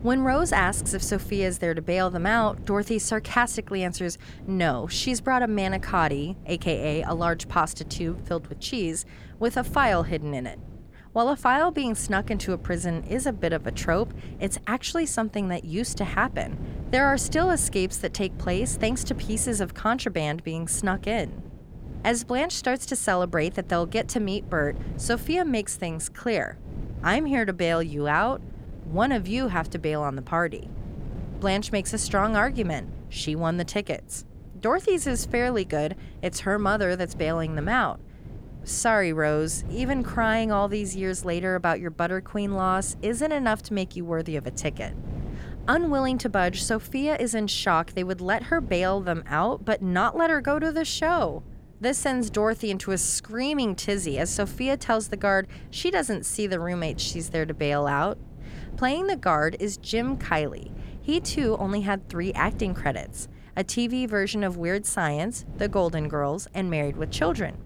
When Rose asks if Sophia is there to bail them out, Dorothy sarcastically answers, No, she's brought a manicotti, aka a large pasta tube filled with cheese, with a file hidden in it. While a file being snuck into a prison is a bit of a trope, it's actually something that used to happen. There are still escapes that take place thanks to pieces of contraband being snuck in. As Blanche starts to celebrate that they'll get to meet Bert, Sophia makes things clear I'm here to bail you out. One of you have to bail on the party. Blanche makes a strong argument. She won the tickets. Dorothy's is fairly good. It's her mother that's bailing them out. Sorry, Rose. Even crying all these years later about your Butter Queen loss isn't enough to make you worthy of a ticket. Unwilling to budge, Sophia is in shock. They would let her bail them out, but not let her go to the show. This sends Dorothy into a screaming tizzy as Sophia tells the guard she doesn't see the roommates she's there to bail out. Playing the guard is Jim Kiley. He too only had three acting credits a TV version of Weird Science, The Golden Girls, and Married with Children.